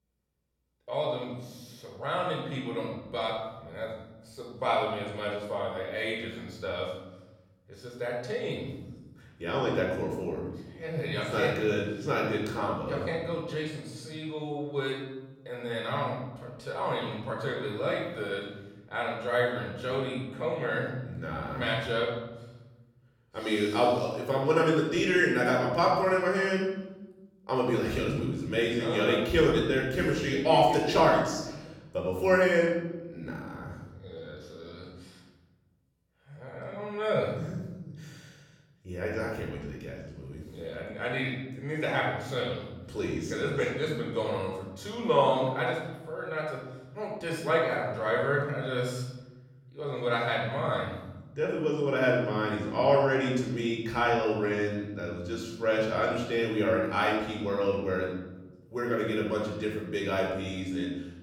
all of them surrounding people don't. Bot, I mean, that's bothered me as much as far as the ages and stuff. It's just that team. Yeah, I don't like that core four. Yeah, it's not a good. It's not a good combo. You can't go Jason Siegel with, and then I don't. I don't even particularly like the adam driver and jodie comer nah matchup i mean i if i when i'm in the theater and i got my popcorn in my hand i'm gonna be like yo this movie's amazing uh-huh. yo they killing it their chemistry off the charts but beforehand nah yeah, so, i don't know Yeah, I can't wait till they cast this movie. Yeah, I need it. It needs to happen soon. Please. Because this has been going on for too long. I just prefer not to. I don't dislike Adam Driver. I just. He wasn't what I had in mind. Definitely wasn't what I had in mind. He's already, to me, Kylo Ren. That was just fresh. I understand we are an IP world where we're going to get a bunch of different big IPs. And